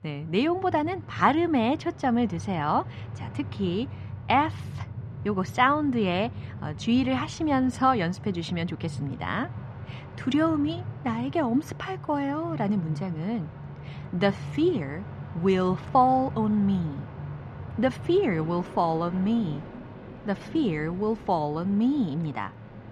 네 내용보다는 발음에 초점을 두세요 자 특히 (f) 요거 사운드에 어~ 주의를 하시면서 연습해 주시면 좋겠습니다 두려움이 나에게 엄습할 거예요 라는 문장은 (the fear will fall on me) (the fear will fall on me) (the fear will fall on me), fall on me. 입니다.